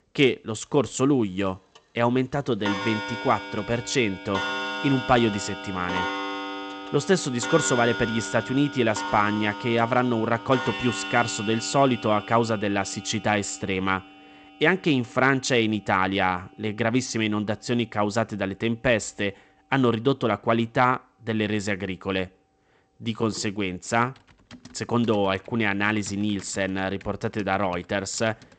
che lo scorso luglio è aumentato del 24%. In un paio di settimane. Lo stesso discorso vale per gli Stati Uniti e la Spagna, che avranno un raccolto più scarso del solito a causa della siccità estrema, e anche in Francia e in Italia le gravissime inondazioni causate dalle tempeste hanno ridotto la qualità delle rese agricole. Di conseguenza, secondo alcune analisi Nielsen riportate da Reuters,